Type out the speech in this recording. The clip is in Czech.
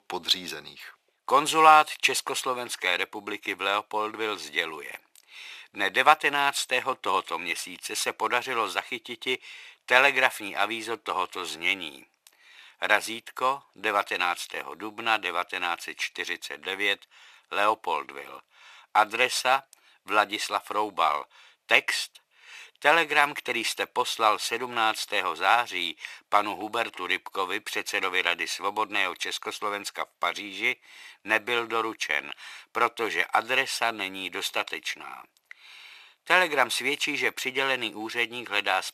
podřízených. Konzulát Československé republiky v Leopoldville sděluje. Dne 19. tohoto měsíce se podařilo zachytit telegrafní avízo tohoto znění. Razítko 19. dubna 1949 Leopoldville. Adresa Vladislav Roubal. Text Telegram, který jste poslal 17. září panu Hubertu Rybkovi, předsedovi Rady Svobodného Československa v Paříži, nebyl doručen, protože adresa není dostatečná. Telegram svědčí, že přidělený úředník hledá